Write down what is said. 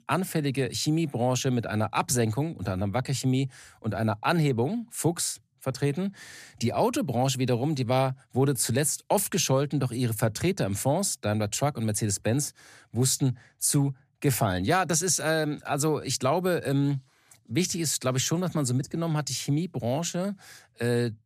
anfällige Chemiebranche mit einer Absenkung, unter anderem Wackerchemie, und einer Anhebung, Fuchs. Vertreten. Die Autobranche wiederum, die war, wurde zuletzt oft gescholten, doch ihre Vertreter im Fonds, Daimler Truck und Mercedes-Benz, wussten, zu gefallen. Ja, das ist, ähm, also ich glaube, ähm, wichtig ist, glaube ich, schon, was man so mitgenommen hat. Die Chemiebranche,